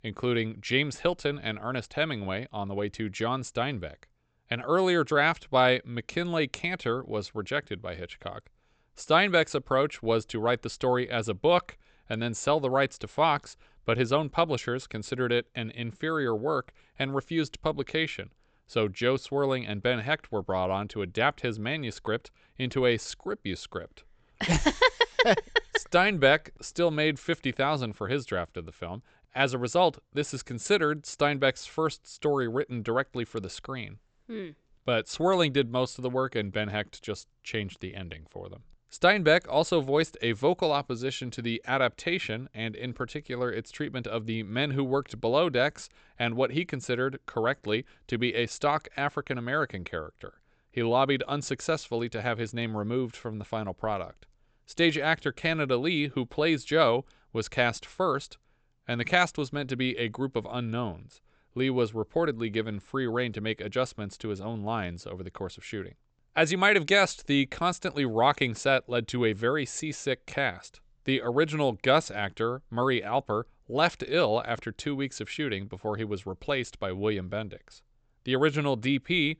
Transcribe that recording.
including james hilton and ernest hemingway on the way to john steinbeck an earlier draft by mckinley Cantor was rejected by hitchcock steinbeck's approach was to write the story as a book and then sell the rights to fox but his own publishers considered it an inferior work and refused publication. So Joe Swirling and Ben Hecht were brought on to adapt his manuscript into a script. Steinbeck still made fifty thousand for his draft of the film. As a result, this is considered Steinbeck's first story written directly for the screen. Hmm. But Swirling did most of the work, and Ben Hecht just changed the ending for them. Steinbeck also voiced a vocal opposition to the adaptation, and in particular its treatment of the men who worked below decks and what he considered, correctly, to be a stock African-American character. He lobbied unsuccessfully to have his name removed from the final product. Stage actor Canada Lee, who plays Joe, was cast first, and the cast was meant to be a group of unknowns. Lee was reportedly given free rein to make adjustments to his own lines over the course of shooting. As you might have guessed, the constantly rocking set led to a very seasick cast. The original Gus actor, Murray Alper, left ill after two weeks of shooting before he was replaced by William Bendix. The original DP,